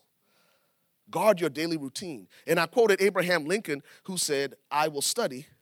Guard your daily routine. And I quoted Abraham Lincoln, who said, I will study,